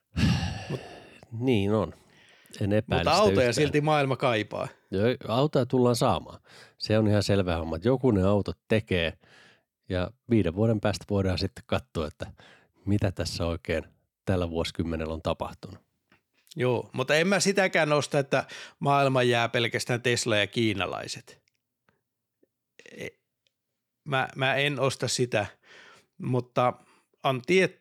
niin on. En mutta autoja yhtään. silti maailma kaipaa. Ja autoja tullaan saamaan. Se on ihan selvä homma, että joku ne autot tekee ja viiden vuoden päästä voidaan sitten katsoa, että mitä tässä oikein Tällä vuosikymmenellä on tapahtunut. Joo, mutta en mä sitäkään osta, että maailma jää pelkästään Tesla ja kiinalaiset. Mä, mä en osta sitä, mutta on